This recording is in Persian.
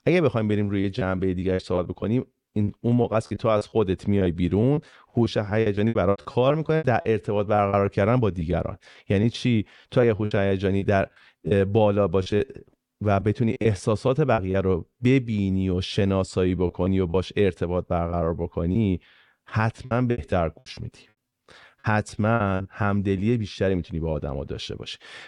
اگه بخوایم بریم روی جنبه دیگه صحبت بکنیم این اون موقع است که تو از خودت میای بیرون هوش هیجانی برات کار میکنه در ارتباط برقرار کردن با دیگران یعنی چی تو اگه هوش هیجانی در بالا باشه و بتونی احساسات بقیه رو ببینی و شناسایی بکنی و باش ارتباط برقرار بکنی حتما بهتر گوش میدی حتما همدلی بیشتری میتونی با آدما داشته باشی